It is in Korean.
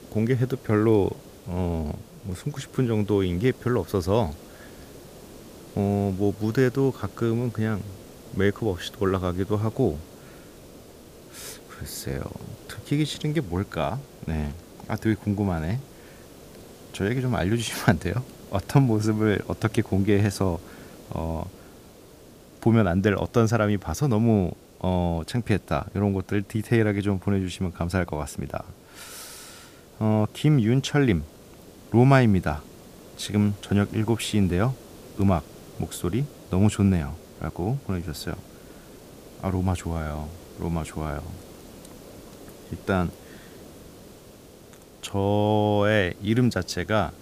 공개해도 별로 어뭐 숨고 싶은 정도인 게 별로 없어서 어뭐 무대도 가끔은 그냥 메이크업 없이도 올라가기도 하고 글쎄요 들키기 싫은 게 뭘까? 네아 되게 궁금하네 저에게좀 알려주시면 안 돼요? 어떤 모습을 어떻게 공개해서 어, 보면 안될 어떤 사람이 봐서 너무 어, 창피했다 이런 것들 디테일하게 좀 보내주시면 감사할 것 같습니다. 어, 김윤철 님 로마입니다. 지금 저녁 7시인데요. 음악 목소리 너무 좋네요. 라고 보내주셨어요. 아 로마 좋아요. 로마 좋아요. 일단 저의 이름 자체가